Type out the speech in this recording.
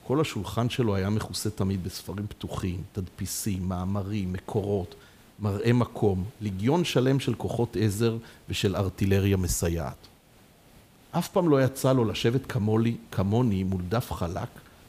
כל השולחן שלו היה מכוסה תמיד בספרים פתוחים, תדפיסים, מאמרים, מקורות, מראה מקום, ליגיון שלם של כוחות עזר ושל ארטילריה מסייעת. אף פעם לא יצא לו לשבת כמוני, כמוני מול דף חלק